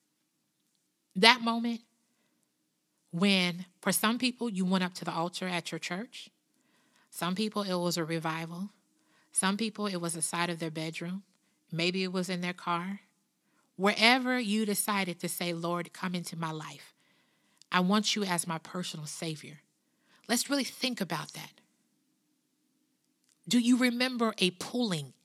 That moment, when, for some people, you went up to the altar at your church. Some people, it was a revival. Some people, it was a side of their bedroom. Maybe it was in their car. Wherever you decided to say, Lord, come into my life, I want you as my personal savior. Let's really think about that. Do you remember a pulling